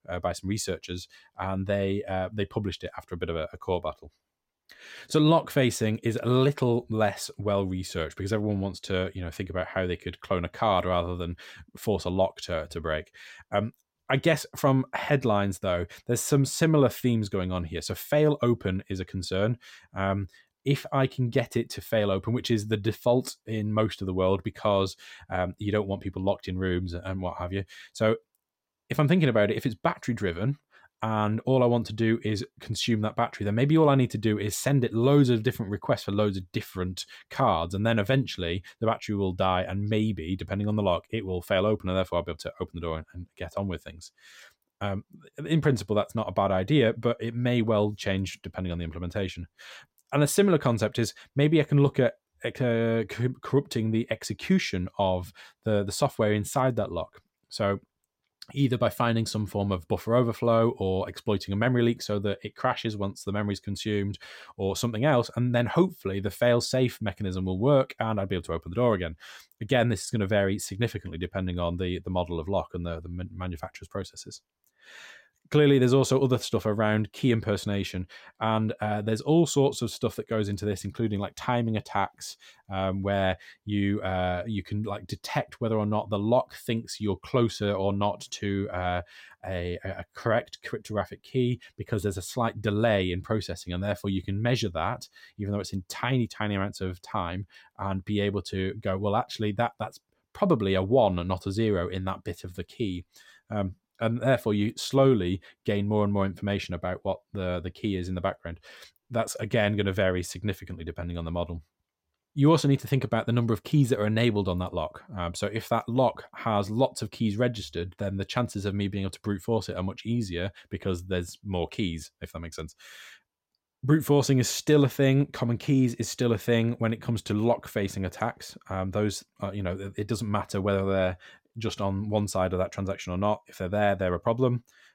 uh, by some researchers and they uh, they published it after a bit of a, a core battle so, lock facing is a little less well researched because everyone wants to you know, think about how they could clone a card rather than force a lock to, to break. Um, I guess from headlines, though, there's some similar themes going on here. So, fail open is a concern. Um, if I can get it to fail open, which is the default in most of the world because um, you don't want people locked in rooms and what have you. So, if I'm thinking about it, if it's battery driven, and all I want to do is consume that battery, then maybe all I need to do is send it loads of different requests for loads of different cards, and then eventually the battery will die, and maybe, depending on the lock, it will fail open, and therefore I'll be able to open the door and, and get on with things. Um, in principle, that's not a bad idea, but it may well change depending on the implementation. And a similar concept is maybe I can look at uh, corrupting the execution of the, the software inside that lock. So... Either by finding some form of buffer overflow or exploiting a memory leak so that it crashes once the memory is consumed or something else. And then hopefully the fail safe mechanism will work and I'd be able to open the door again. Again, this is going to vary significantly depending on the, the model of lock and the, the manufacturer's processes. Clearly, there's also other stuff around key impersonation, and uh, there's all sorts of stuff that goes into this, including like timing attacks, um, where you uh, you can like detect whether or not the lock thinks you're closer or not to uh, a, a correct cryptographic key because there's a slight delay in processing, and therefore you can measure that, even though it's in tiny, tiny amounts of time, and be able to go, well, actually, that that's probably a one and not a zero in that bit of the key. Um, and therefore, you slowly gain more and more information about what the, the key is in the background. That's again going to vary significantly depending on the model. You also need to think about the number of keys that are enabled on that lock. Um, so, if that lock has lots of keys registered, then the chances of me being able to brute force it are much easier because there's more keys, if that makes sense. Brute forcing is still a thing, common keys is still a thing when it comes to lock facing attacks. Um, those, are, you know, it doesn't matter whether they're. Just on one side of that transaction or not, if they're there, they're a problem.